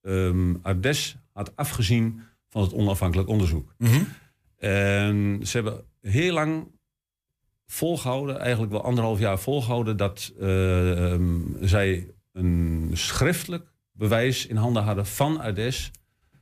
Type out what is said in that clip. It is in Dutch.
um, Ardès had afgezien van het onafhankelijk onderzoek. Mm-hmm. En ze hebben heel lang volgehouden, eigenlijk wel anderhalf jaar volgehouden... ...dat uh, um, zij een schriftelijk bewijs in handen hadden van Ardès...